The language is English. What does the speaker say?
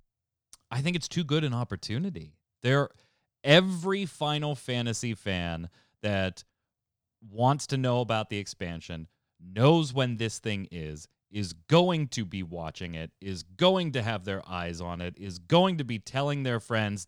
i think it's too good an opportunity there Every Final Fantasy fan that wants to know about the expansion knows when this thing is is going to be watching it is going to have their eyes on it is going to be telling their friends